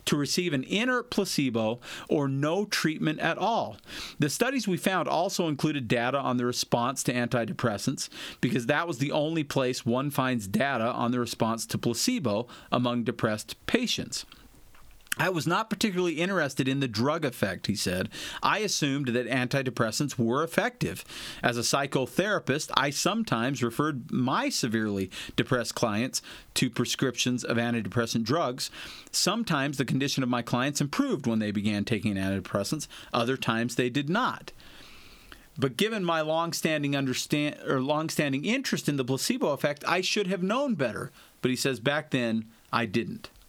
to receive an inert placebo or no treatment at all. The studies we found also included data on the response to antidepressants because that was the only place one finds data on the response to placebo among depressed patients. I was not particularly interested in the drug effect he said I assumed that antidepressants were effective as a psychotherapist I sometimes referred my severely depressed clients to prescriptions of antidepressant drugs sometimes the condition of my clients improved when they began taking antidepressants other times they did not but given my long standing understand or long interest in the placebo effect I should have known better but he says back then I didn't